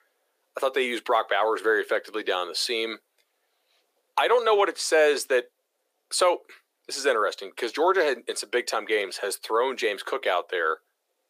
I thought they used Brock Bowers very effectively down the seam. I don't know what it says that so this is interesting cuz Georgia had in some big time games has thrown James Cook out there